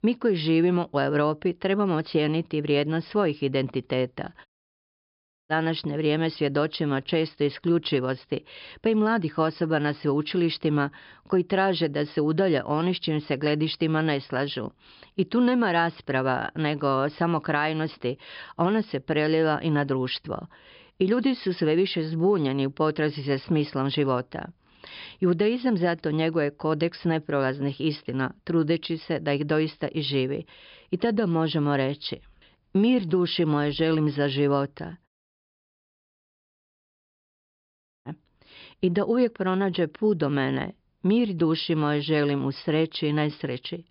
Mi koji živimo u Europi trebamo ocijeniti vrijednost svojih identiteta. današnje vrijeme svjedočimo često isključivosti, pa i mladih osoba na sveučilištima koji traže da se udalje oni s čim se gledištima ne slažu. I tu nema rasprava, nego samo krajnosti, ona se preliva i na društvo. I ljudi su sve više zbunjeni u potrazi za smislom života. Judaizam zato njegov je kodeks neprolaznih istina, trudeći se da ih doista i živi. I tada možemo reći, mir duši moje želim za života, tmine, i da uvijek pronađe put do mene, mir duši moje želim u sreći i nesreći,